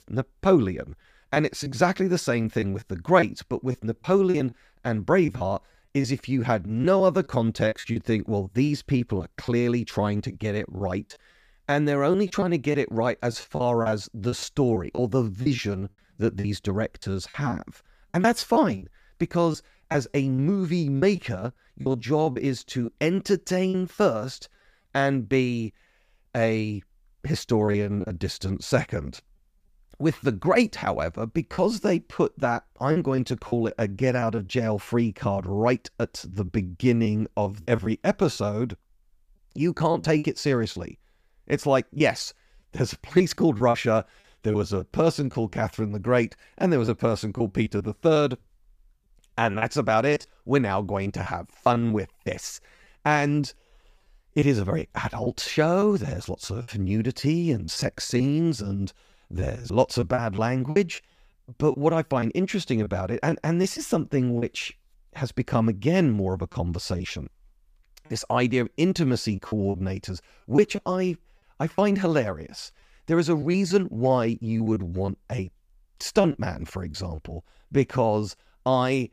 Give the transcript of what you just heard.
Napoleon, and it's exactly the same thing with The Great, but with Napoleon and Braveheart is if you had no other context you'd think well these people are clearly trying to get it right and they're only trying to get it right as far as the story or the vision that these directors have and that's fine because as a movie maker your job is to entertain first and be a historian a distant second with the great, however, because they put that I'm going to call it a get out of jail free card right at the beginning of every episode, you can't take it seriously. It's like yes, there's a place called Russia, there was a person called Catherine the Great, and there was a person called Peter the Third, and that's about it. We're now going to have fun with this, and it is a very adult show. There's lots of nudity and sex scenes and. There's lots of bad language, but what I find interesting about it, and, and this is something which has become again more of a conversation this idea of intimacy coordinators, which I, I find hilarious. There is a reason why you would want a stuntman, for example, because I